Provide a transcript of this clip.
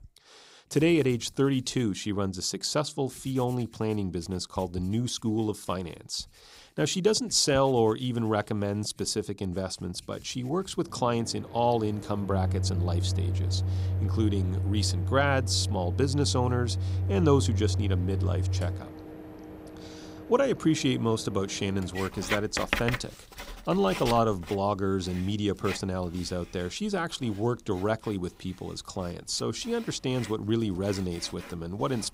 Today, at age 32, she runs a successful fee only planning business called the New School of Finance. Now, she doesn't sell or even recommend specific investments, but she works with clients in all income brackets and life stages, including recent grads, small business owners, and those who just need a midlife checkup. What I appreciate most about Shannon's work is that it's authentic. Unlike a lot of bloggers and media personalities out there, she's actually worked directly with people as clients, so she understands what really resonates with them and what